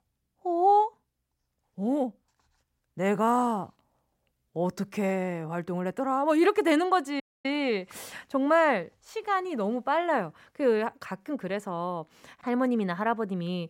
어어 어? 내가 어떻게 활동을 했더라? 뭐, 이렇게 되는 거지. 정말 시간이 너무 빨라요. 그, 가끔 그래서 할머님이나 할아버님이